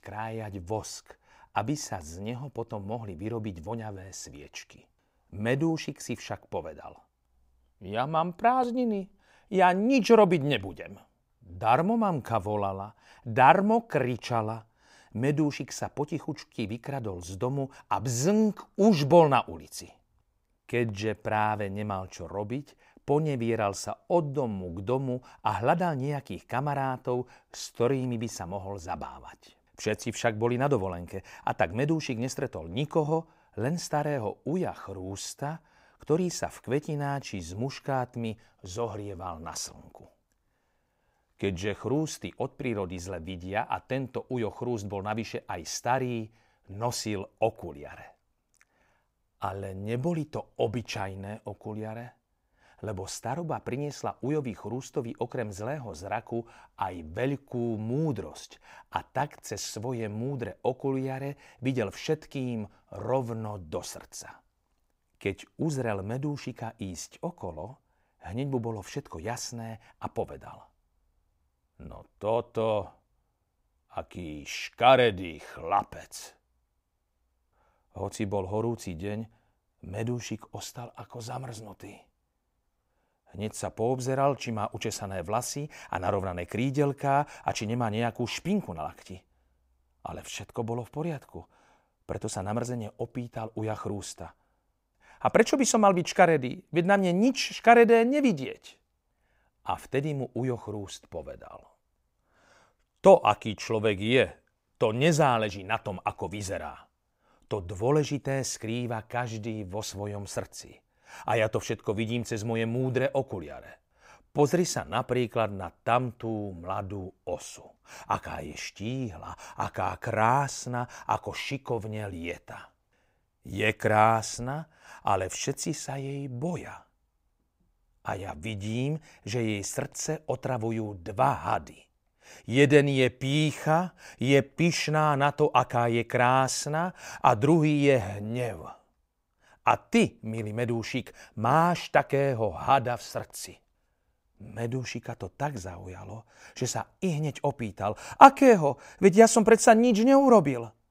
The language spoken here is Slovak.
krájať vosk, aby sa z neho potom mohli vyrobiť voňavé sviečky. Medúšik si však povedal. Ja mám prázdniny, ja nič robiť nebudem. Darmo mamka volala, darmo kričala, Medúšik sa potichučky vykradol z domu a bzng už bol na ulici. Keďže práve nemal čo robiť, ponevíral sa od domu k domu a hľadal nejakých kamarátov, s ktorými by sa mohol zabávať. Všetci však boli na dovolenke a tak Medúšik nestretol nikoho, len starého uja chrústa, ktorý sa v kvetináči s muškátmi zohrieval na slnku keďže chrústy od prírody zle vidia a tento ujo chrúst bol navyše aj starý, nosil okuliare. Ale neboli to obyčajné okuliare? Lebo staroba priniesla ujovi chrústovi okrem zlého zraku aj veľkú múdrosť a tak cez svoje múdre okuliare videl všetkým rovno do srdca. Keď uzrel medúšika ísť okolo, hneď mu bolo všetko jasné a povedal – No toto, aký škaredý chlapec. Hoci bol horúci deň, medúšik ostal ako zamrznutý. Hneď sa poobzeral, či má učesané vlasy a narovnané krídelka a či nemá nejakú špinku na lakti. Ale všetko bolo v poriadku, preto sa namrzenie opýtal u jachrústa. A prečo by som mal byť škaredý? byť na mne nič škaredé nevidieť. A vtedy mu Ujo Rúst povedal: To, aký človek je, to nezáleží na tom, ako vyzerá. To dôležité skrýva každý vo svojom srdci. A ja to všetko vidím cez moje múdre okuliare. Pozri sa napríklad na tamtú mladú osu. Aká je štíhla, aká krásna, ako šikovne lieta. Je krásna, ale všetci sa jej boja a ja vidím, že jej srdce otravujú dva hady. Jeden je pícha, je pyšná na to, aká je krásna a druhý je hnev. A ty, milý medúšik, máš takého hada v srdci. Medúšika to tak zaujalo, že sa i hneď opýtal, akého, veď ja som predsa nič neurobil.